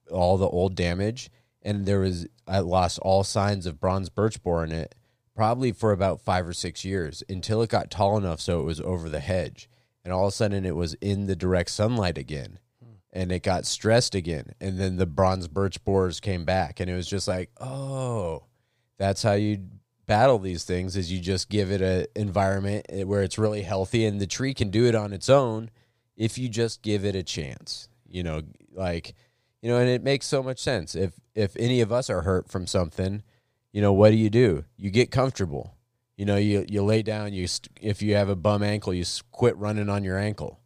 all the old damage and there was i lost all signs of bronze birch borer in it probably for about 5 or 6 years until it got tall enough so it was over the hedge and all of a sudden it was in the direct sunlight again and it got stressed again and then the bronze birch borers came back and it was just like oh that's how you battle these things is you just give it a environment where it's really healthy and the tree can do it on its own if you just give it a chance you know like you know and it makes so much sense if if any of us are hurt from something you know, what do you do? You get comfortable. You know, you, you lay down. you, st- If you have a bum ankle, you s- quit running on your ankle.